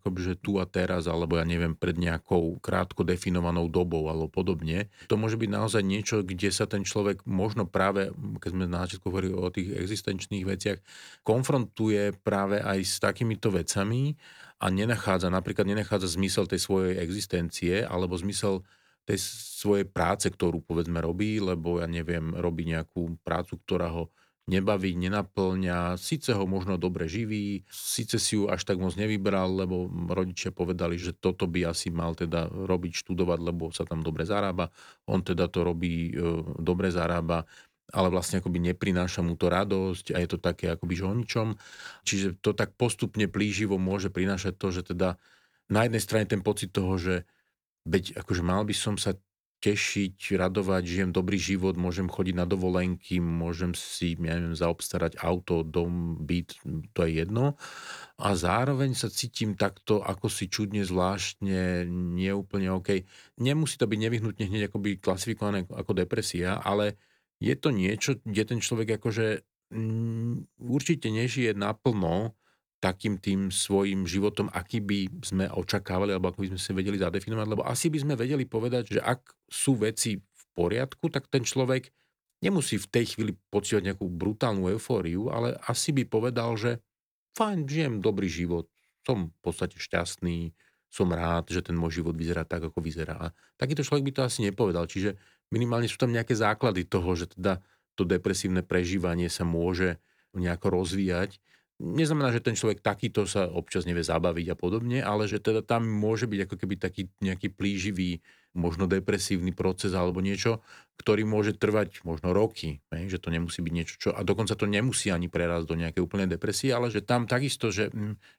že tu a teraz, alebo ja neviem, pred nejakou krátko definovanou dobou alebo podobne. To môže byť naozaj niečo, kde sa ten človek možno práve, keď sme na začiatku hovorili o tých existenčných veciach, konfrontuje práve aj s takýmito vecami a nenachádza, napríklad nenachádza zmysel tej svojej existencie alebo zmysel tej svojej práce, ktorú povedzme robí, lebo ja neviem, robí nejakú prácu, ktorá ho nebaví, nenaplňa, síce ho možno dobre živí, síce si ju až tak moc nevybral, lebo rodičia povedali, že toto by asi mal teda robiť, študovať, lebo sa tam dobre zarába. On teda to robí, dobre zarába, ale vlastne akoby neprináša mu to radosť a je to také akoby ničom. Čiže to tak postupne plíživo môže prinášať to, že teda na jednej strane ten pocit toho, že beď, akože mal by som sa tešiť, radovať, žijem dobrý život, môžem chodiť na dovolenky, môžem si, ja neviem, zaobstarať auto, dom, byt, to je jedno. A zároveň sa cítim takto, ako si čudne, zvláštne, neúplne OK. Nemusí to byť nevyhnutne, hneď ako byť klasifikované ako depresia, ale je to niečo, kde ten človek akože mm, určite nežije naplno takým tým svojim životom, aký by sme očakávali, alebo ako by sme si vedeli zadefinovať, lebo asi by sme vedeli povedať, že ak sú veci v poriadku, tak ten človek nemusí v tej chvíli pociťovať nejakú brutálnu eufóriu, ale asi by povedal, že fajn, žijem dobrý život, som v podstate šťastný, som rád, že ten môj život vyzerá tak, ako vyzerá. A takýto človek by to asi nepovedal. Čiže minimálne sú tam nejaké základy toho, že teda to depresívne prežívanie sa môže nejako rozvíjať. Neznamená, že ten človek takýto sa občas nevie zabaviť a podobne, ale že teda tam môže byť ako keby taký nejaký plíživý, možno depresívny proces alebo niečo, ktorý môže trvať možno roky, že to nemusí byť niečo, čo, a dokonca to nemusí ani prerazť do nejakej úplnej depresie, ale že tam takisto, že,